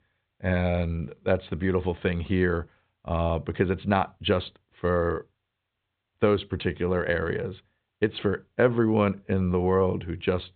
And that's the beautiful thing here, uh, because it's not just for those particular areas, it's for everyone in the world who just